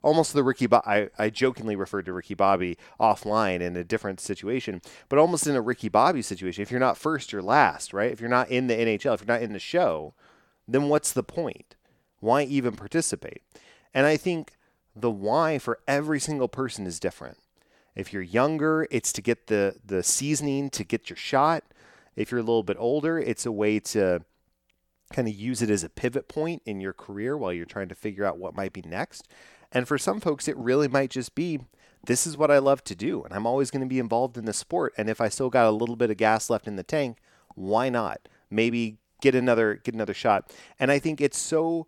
almost the Ricky Bobby I, I jokingly referred to Ricky Bobby offline in a different situation but almost in a Ricky Bobby situation if you're not first or last right if you're not in the NHL if you're not in the show then what's the point why even participate and I think the why for every single person is different if you're younger it's to get the the seasoning to get your shot if you're a little bit older it's a way to kind of use it as a pivot point in your career while you're trying to figure out what might be next. And for some folks, it really might just be, this is what I love to do and I'm always going to be involved in the sport and if I still got a little bit of gas left in the tank, why not maybe get another get another shot. And I think it's so